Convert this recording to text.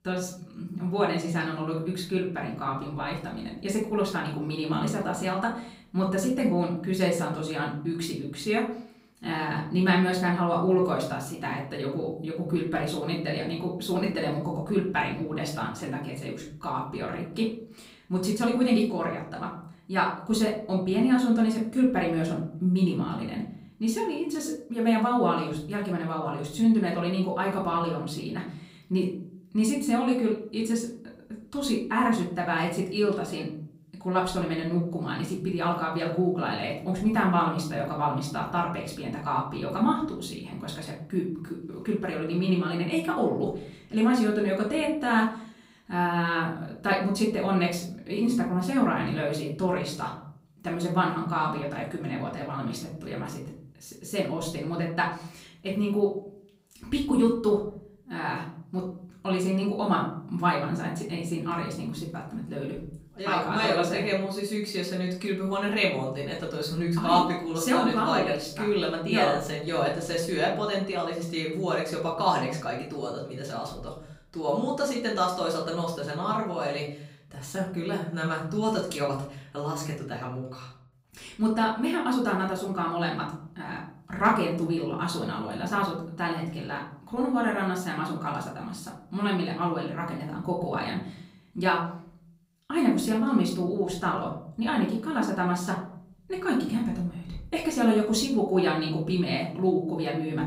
tuossa vuoden sisään on ollut yksi kylppärin kaapin vaihtaminen. Ja se kuulostaa niin kuin minimaaliselta asialta. Mutta sitten kun kyseessä on tosiaan yksi yksiö, ää, niin mä en myöskään halua ulkoistaa sitä, että joku, joku kylppärisuunnittelija niinku suunnittelee mun koko kylppärin uudestaan sen takia, että se yksi kaappi on rikki. Mutta sitten se oli kuitenkin korjattava. Ja kun se on pieni asunto, niin se kylppäri myös on minimaalinen niin se oli itse asiassa, ja meidän vauva oli just, jälkimmäinen vauva syntyneet, oli, oli niin aika paljon siinä, Ni, niin sitten se oli kyllä itse asiassa tosi ärsyttävää, että sitten iltasin, kun lapset oli mennyt nukkumaan, niin sitten piti alkaa vielä googlailla, että onko mitään valmista, joka valmistaa tarpeeksi pientä kaappia, joka mahtuu siihen, koska se ky- kylp- oli niin minimaalinen, eikä ollut. Eli mä olisin joutunut joko teettää, mutta sitten onneksi Instagramin seuraajani löysi torista tämmöisen vanhan kaapin, jota jo kymmenen vuoteen valmistettu ja mä sitten sen ostin. Mutta että et niinku, pikku juttu, mutta oli siinä niinku oma vaivansa, että ei siinä arjessa niinku sit välttämättä löydy ja aikaa mä joudun se... tekemään mun siis yksi, jossa nyt kylpyhuoneen remontin, että toi sun yksi Ai, kaappi kuulostaa se on nyt Kyllä, mä tiedän Joo. sen jo, että se syö potentiaalisesti vuodeksi jopa kahdeksi kaikki tuotot, mitä se asunto tuo. Mutta sitten taas toisaalta nostaa sen arvoa, eli tässä kyllä nämä tuototkin ovat laskettu tähän mukaan. Mutta mehän asutaan, Nata, sunkaan molemmat äh, rakentuvilla asuinalueilla. Sä asut tällä hetkellä Kruunuvuoren rannassa ja mä asun Kalasatamassa. Molemmille alueille rakennetaan koko ajan. Ja aina kun siellä valmistuu uusi talo, niin ainakin Kalasatamassa ne kaikki kämpät on myyty. Ehkä siellä on joku sivukujan niin kuin pimeä luukku vielä